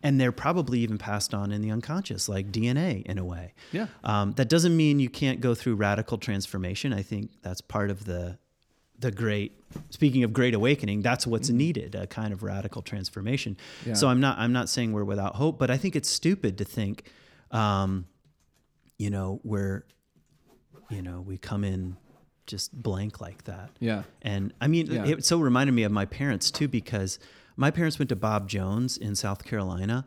and they're probably even passed on in the unconscious, like DNA in a way. yeah um, That doesn't mean you can't go through radical transformation. I think that's part of the the great speaking of great awakening, that's what's mm-hmm. needed, a kind of radical transformation. Yeah. So' I'm not, I'm not saying we're without hope, but I think it's stupid to think, um, you know where, you know we come in just blank like that. Yeah, and I mean yeah. it so reminded me of my parents too because my parents went to Bob Jones in South Carolina,